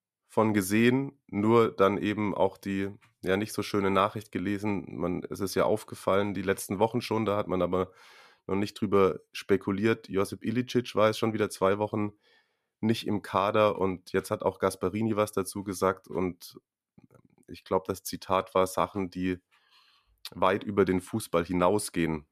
von gesehen, nur dann eben auch die ja nicht so schöne Nachricht gelesen. Man es ist ja aufgefallen, die letzten Wochen schon, da hat man aber noch nicht drüber spekuliert. Josip Ilicic war es schon wieder zwei Wochen nicht im Kader und jetzt hat auch Gasparini was dazu gesagt. Und ich glaube, das Zitat war Sachen, die weit über den Fußball hinausgehen,